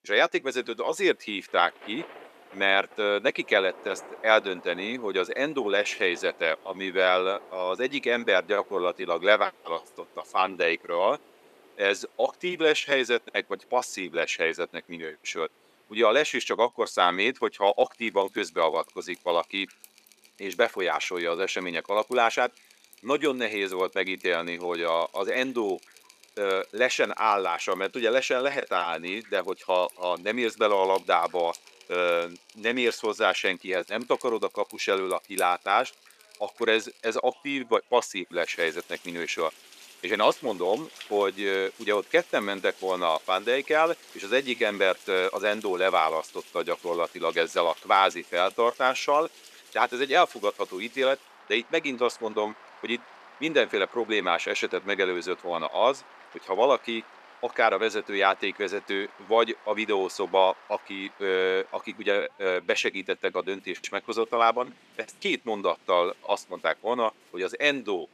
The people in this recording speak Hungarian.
és a játékvezetőt azért hívták ki, mert neki kellett ezt eldönteni, hogy az endó les helyzete, amivel az egyik ember gyakorlatilag leválasztott a fandeikről, ez aktív les helyzetnek, vagy passzív les helyzetnek minősül. Ugye a les is csak akkor számít, hogyha aktívan közbeavatkozik valaki, és befolyásolja az események alakulását. Nagyon nehéz volt megítélni, hogy az endó lesen állása, mert ugye lesen lehet állni, de hogyha nem érsz bele a labdába, nem érsz hozzá senkihez, nem takarod a kapus elől a kilátást, akkor ez, ez aktív vagy passzív lesz helyzetnek minősül. És én azt mondom, hogy ugye ott ketten mentek volna a Dijk-el, és az egyik embert az Endó leválasztotta gyakorlatilag ezzel a kvázi feltartással. Tehát ez egy elfogadható ítélet, de itt megint azt mondom, hogy itt mindenféle problémás esetet megelőzött volna az, hogyha valaki akár a vezető, játékvezető, vagy a videószoba, akik, ö, akik ugye ö, besegítettek a döntés meghozatalában, Ezt két mondattal azt mondták volna, hogy az endó